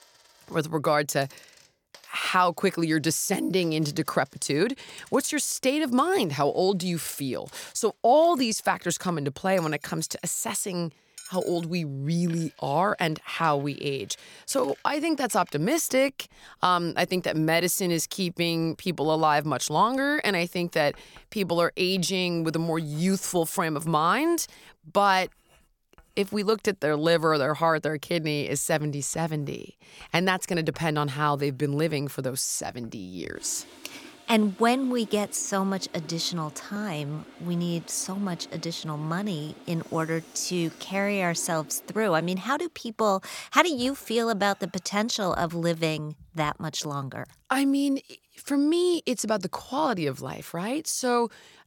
with regard to how quickly you're descending into decrepitude? What's your state of mind? How old do you feel? So, all these factors come into play when it comes to assessing how old we really are and how we age so i think that's optimistic um, i think that medicine is keeping people alive much longer and i think that people are aging with a more youthful frame of mind but if we looked at their liver their heart their kidney is 70 70 and that's going to depend on how they've been living for those 70 years and when we get so much additional time, we need so much additional money in order to carry ourselves through. I mean, how do people how do you feel about the potential of living that much longer? I mean, for me, it's about the quality of life, right? So